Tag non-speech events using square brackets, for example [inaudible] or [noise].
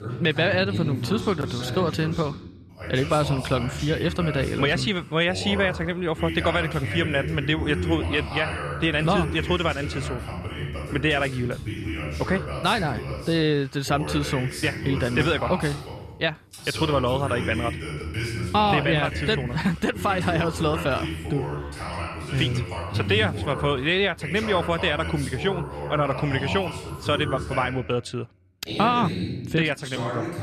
Men hvad er det for nogle tidspunkter, du skriver til hende på? Er det ikke bare sådan klokken 4 eftermiddag? Eller må, jeg sådan? Sige, må jeg sige, hvad jeg er taknemmelig overfor? Det kan godt være, at det er klokken 4 om natten, men det, jeg, troede, jeg, ja, ja, det er en anden tids, jeg troede, det var en anden tidszone. Men det er der ikke i Jylland. Okay? Nej, nej. Det, er, det er det samme tidszone ja, hele Danmark. det ved jeg godt. Okay. Ja. Jeg troede, det var lovret, der er ikke vandret. Åh, det er vandret ja. tidszoner. Den, [laughs] den, fejl har jeg også lavet før, du. Fint. Øh. Så det, jeg er taknemmelig over for, det er, at der er kommunikation. Og når der er kommunikation, så er det på vej mod bedre tider. Ah, fedt. det er jeg taknemmelig for.